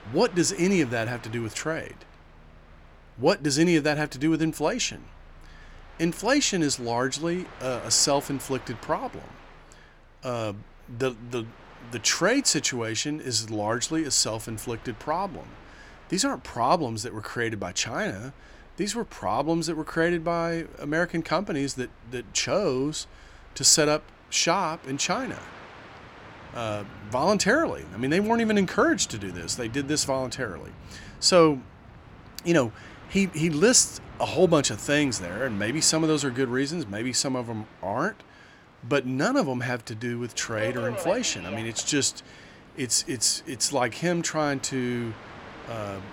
what does any of that have to do with trade? What does any of that have to do with inflation? Inflation is largely a self inflicted problem, uh, the, the, the trade situation is largely a self inflicted problem. These aren't problems that were created by China. These were problems that were created by American companies that that chose to set up shop in China uh, voluntarily. I mean, they weren't even encouraged to do this. They did this voluntarily. So, you know, he he lists a whole bunch of things there, and maybe some of those are good reasons, maybe some of them aren't, but none of them have to do with trade or inflation. I mean, it's just it's it's it's like him trying to uh,